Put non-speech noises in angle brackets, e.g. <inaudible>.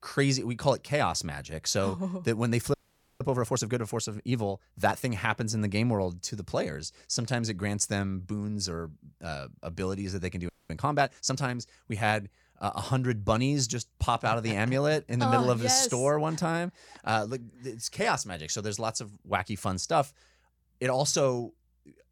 crazy. We call it chaos magic. So oh. that when they flip over a force of good or a force of evil, that thing happens in the game world to the players. Sometimes it grants them boons or uh, abilities that they can do in combat. Sometimes we had a uh, hundred bunnies just pop out of the amulet in the <laughs> oh, middle of the yes. store one time. Uh, it's chaos magic. So there's lots of wacky, fun stuff. It also.